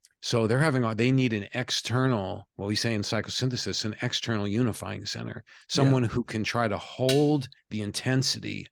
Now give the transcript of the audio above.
So they're having, a, they need an external, what we say in psychosynthesis, an external unifying center, someone yeah. who can try to hold the intensity